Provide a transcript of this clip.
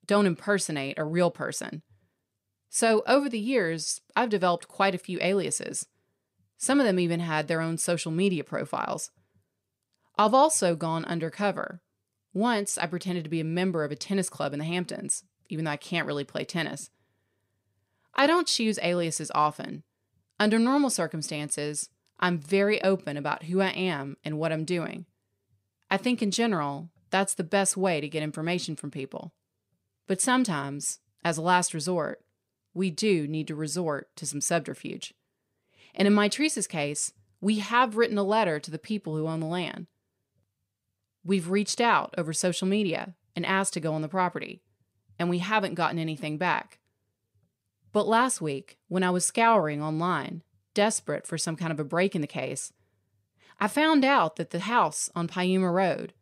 don't impersonate a real person. So, over the years, I've developed quite a few aliases. Some of them even had their own social media profiles. I've also gone undercover. Once I pretended to be a member of a tennis club in the Hamptons, even though I can't really play tennis. I don't choose aliases often. Under normal circumstances, I'm very open about who I am and what I'm doing. I think, in general, that's the best way to get information from people. But sometimes, as a last resort, we do need to resort to some subterfuge. And in Maitreza's case, we have written a letter to the people who own the land. We've reached out over social media and asked to go on the property, and we haven't gotten anything back. But last week, when I was scouring online, desperate for some kind of a break in the case, I found out that the house on Payuma Road,